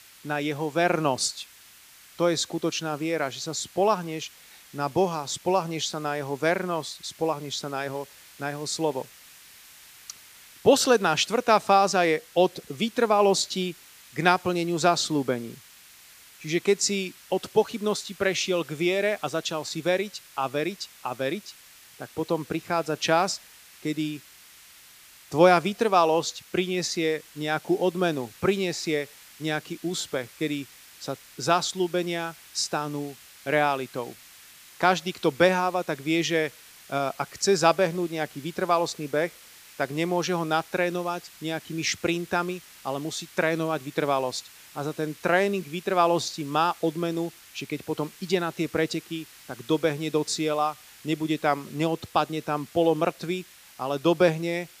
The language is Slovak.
na jeho vernosť. To je skutočná viera, že sa spolahneš na Boha, spolahneš sa na jeho vernosť, spolahneš sa na jeho, na jeho slovo. Posledná, štvrtá fáza je od vytrvalosti k naplneniu zaslúbení. Čiže keď si od pochybnosti prešiel k viere a začal si veriť a veriť a veriť, tak potom prichádza čas, kedy tvoja vytrvalosť prinesie nejakú odmenu, prinesie nejaký úspech, kedy sa zaslúbenia stanú realitou. Každý, kto beháva, tak vie, že ak chce zabehnúť nejaký vytrvalostný beh, tak nemôže ho natrénovať nejakými šprintami, ale musí trénovať vytrvalosť. A za ten tréning vytrvalosti má odmenu, že keď potom ide na tie preteky, tak dobehne do cieľa, nebude tam, neodpadne tam polomrtvý, ale dobehne